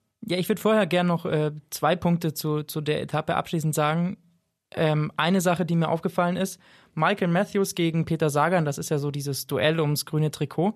Ja, ich würde vorher gerne noch äh, zwei Punkte zu, zu der Etappe abschließend sagen. Ähm, eine Sache, die mir aufgefallen ist. Michael Matthews gegen Peter Sagan, das ist ja so dieses Duell ums grüne Trikot.